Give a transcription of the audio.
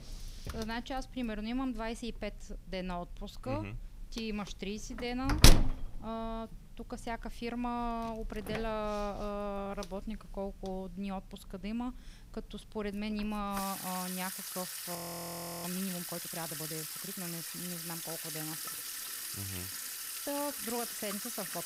Значи аз примерно имам 25 дена отпуска, mm-hmm. ти имаш 30 дена. Тук всяка фирма определя а, работника колко дни отпуска да има, като според мен има а, някакъв минимум, който трябва да бъде покрит, но не, не знам колко дена са. Mm-hmm. Та другата седмица съм в